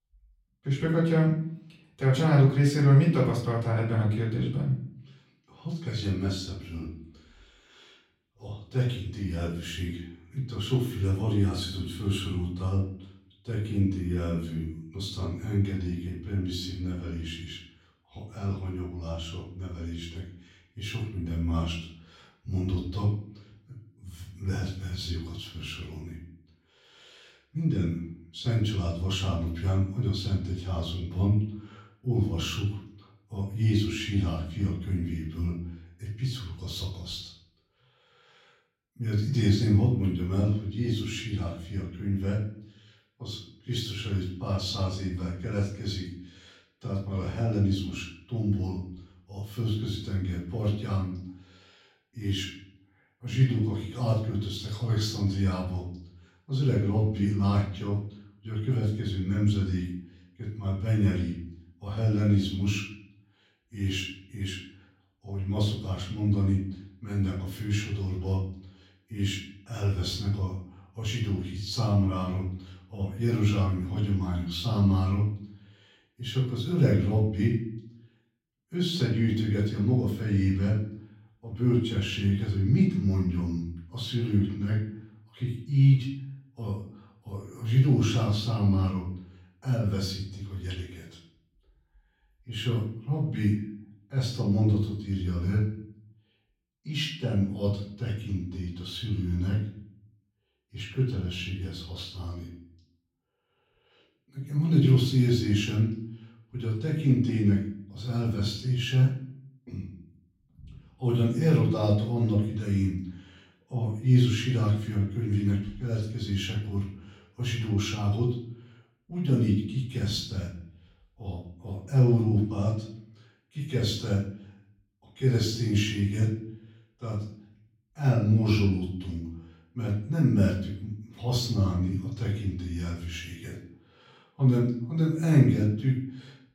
Püspök te a családok részéről mit tapasztaltál ebben a kérdésben? Hadd kezdjem messzebbről. A tekintélyelvűség, itt a sokféle variációt, amit a tekinti tekintélyelvű, aztán engedékeny, permisszív nevelés is, a elhanyagolások, nevelésnek, és sok minden mást mondottak, lehet verziókat felsorolni. Minden Szent Család vasárnapján Anya Szent olvassuk a Jézus sírák fia könyvéből egy a szakaszt. Miért idézném, hadd mondjam el, hogy Jézus sírák fia könyve az Krisztus előtt pár száz évvel keletkezik, tehát már a hellenizmus tombol a földközi tenger partján, és a zsidók, akik átköltöztek Alexandriába, az öreg rabbi látja, hogy a következő nemzedéket már benyeli a hellenizmus, és, és ahogy ma szokás mondani, mennek a fősodorba, és elvesznek a, a zsidó hit számára, a jeruzsálemi hagyományok számára, és akkor az öreg rabbi összegyűjtögeti a maga fejébe a bölcsességet, hogy mit mondjon a szülőknek, akik így a, a zsidóság számára elveszítik a gyereket. És a rabbi ezt a mondatot írja le, Isten ad tekintét a szülőnek, és kötelességhez használni. Nekem van egy rossz érzésem, hogy a tekintének az elvesztése, ahogyan erodálta annak idején a Jézus világfia könyvének keletkezésekor a zsidóságot, ugyanígy kikezdte a, a Európát, kikezdte a kereszténységet, tehát elmorzsolódtunk, mert nem mertük használni a tekinti jelviséget, hanem, hanem engedtük,